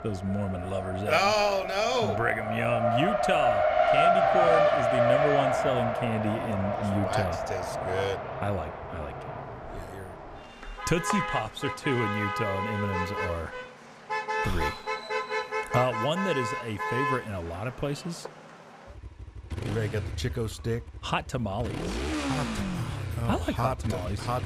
those Mormon lovers. Out. Oh no, Brigham Young, Utah. Candy corn is the number one selling candy mm, in this Utah. Wax tastes good. I like. I like candy corn. Yeah, your Tootsie Pops are two in Utah, and M&Ms are three. Weird. Uh, one that is a favorite in a lot of places. Anybody got the Chico stick? Hot tamales. Hot tamales. Oh, like hot, hot tamales. To, hot